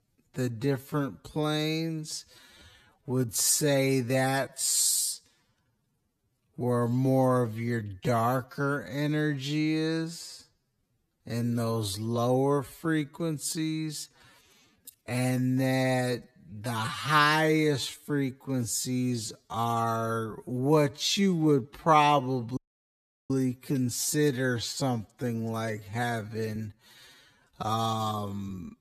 the different planes, would say that's where more of your darker energy is in those lower frequencies, and that the highest frequencies are what you would probably consider something like heaven. Um,